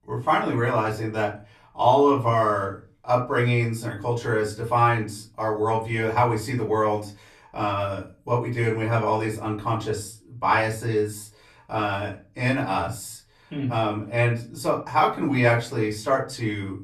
we're finally realizing that all of our Upbringings and our culture has defined our worldview, how we see the world, uh, what we do, and we have all these unconscious biases uh, in us. Mm. Um, and so, how can we actually start to